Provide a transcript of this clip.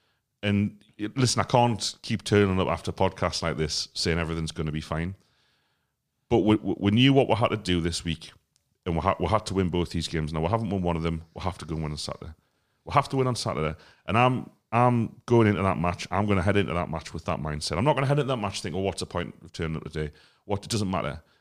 And it, listen, I can't keep turning up after podcasts like this saying everything's going to be fine but we, we knew what we had to do this week and we, ha- we had to win both these games now we haven't won one of them we'll have to go and win on Saturday we'll have to win on Saturday and I'm I'm going into that match I'm going to head into that match with that mindset I'm not going to head into that match thinking oh, what's the point of turning up today what it doesn't matter